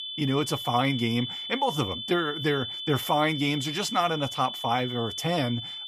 You know, it's a fine game and both of them, they're, they're, they're fine games they are just not in the top five or 10